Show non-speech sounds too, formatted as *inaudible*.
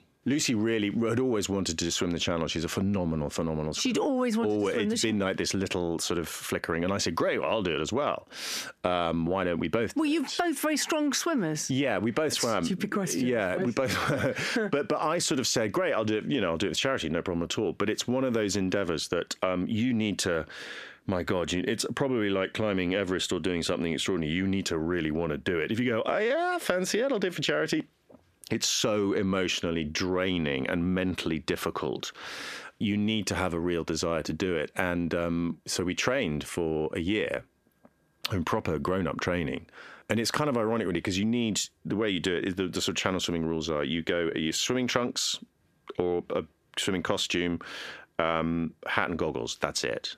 Lucy really had always wanted to swim the Channel. She's a phenomenal, phenomenal swimmer. She'd always wanted oh, to swim the It's been didn't? like this little sort of flickering, and I said, "Great, well, I'll do it as well." Um, why don't we both? Do well, you are both very strong swimmers. Yeah, we both That's swam. Stupid question. Yeah, we both. *laughs* but but I sort of said, "Great, I'll do it." You know, I'll do it for charity. No problem at all. But it's one of those endeavours that um, you need to. My God, it's probably like climbing Everest or doing something extraordinary. You need to really want to do it. If you go, "Oh yeah, fancy it," I'll do it for charity. It's so emotionally draining and mentally difficult. You need to have a real desire to do it. And um, so we trained for a year in proper grown up training. And it's kind of ironic, really, because you need the way you do it is the, the sort of channel swimming rules are you go, are you swimming trunks or a swimming costume, um, hat and goggles, that's it.